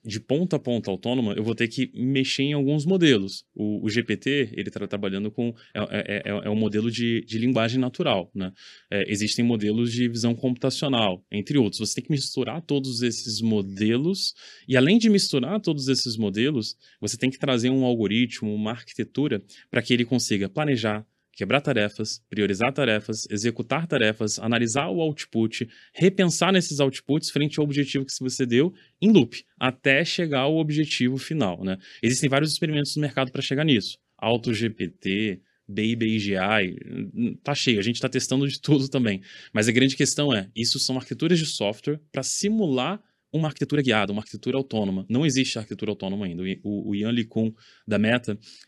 de ponta a ponta autônoma, eu vou ter que mexer em alguns modelos. O, o GPT, ele está trabalhando com... É, é, é um modelo de, de linguagem natural. Né? É, existem modelos de visão computacional, entre outros. Você tem que misturar todos esses modelos. E além de misturar todos esses modelos, você tem que trazer um algoritmo, uma arquitetura, para que ele consiga planejar, Quebrar tarefas, priorizar tarefas, executar tarefas, analisar o output, repensar nesses outputs frente ao objetivo que você deu, em loop, até chegar ao objetivo final. Né? Existem vários experimentos no mercado para chegar nisso. AutoGPT, BGI, tá cheio, a gente está testando de tudo também. Mas a grande questão é: isso são arquiteturas de software para simular uma arquitetura guiada, uma arquitetura autônoma. Não existe arquitetura autônoma ainda. O, o, o Ian Licum, da Meta,